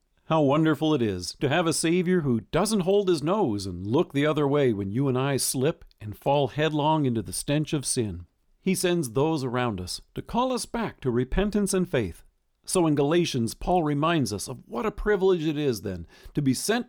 How wonderful it is to have a Saviour who doesn't hold his nose and look the other way when you and I slip and fall headlong into the stench of sin. He sends those around us to call us back to repentance and faith. So in Galatians, Paul reminds us of what a privilege it is, then, to be sent